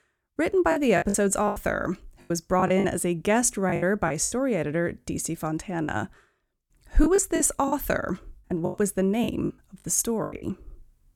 written by the episode's author, who was brought in as a guest writer by story editor DC Fontana. Who was this author, and what was the name of the story?